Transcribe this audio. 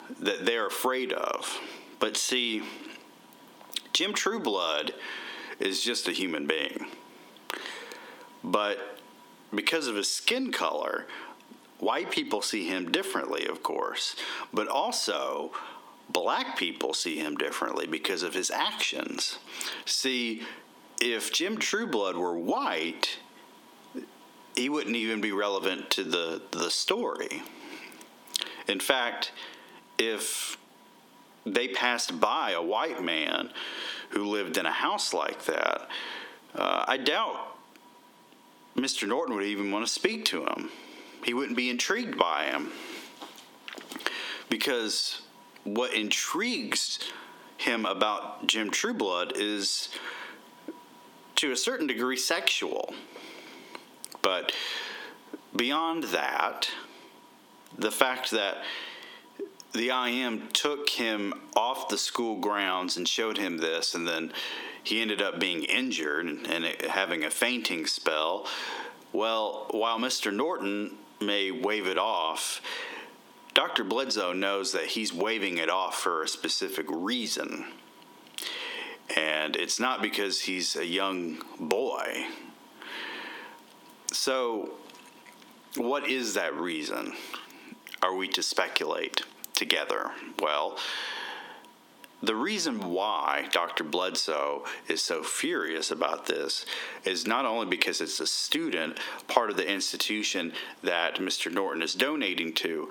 that they're afraid of. But see, Jim Trueblood is just a human being. But because of his skin color, white people see him differently, of course. But also, black people see him differently because of his actions. See, if Jim Trueblood were white, he wouldn't even be relevant to the, the story. In fact, if they passed by a white man who lived in a house like that, uh, I doubt Mr. Norton would even want to speak to him. He wouldn't be intrigued by him. Because what intrigues him about Jim Trueblood is to a certain degree sexual but beyond that the fact that the im took him off the school grounds and showed him this and then he ended up being injured and having a fainting spell well while mr norton may wave it off doctor bledsoe knows that he's waving it off for a specific reason and it's not because he's a young boy so, what is that reason? Are we to speculate together? Well, the reason why Dr. Bledsoe is so furious about this is not only because it's a student part of the institution that Mr. Norton is donating to,